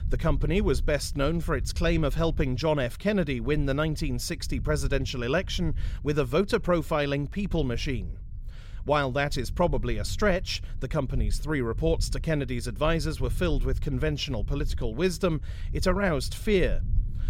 The company was best known for its claim of helping John F. Kennedy win the 1960 presidential election with a voter-profiling people machine. While that is probably a stretch, the company's three reports to Kennedy's advisors were filled with conventional political wisdom, it aroused fear.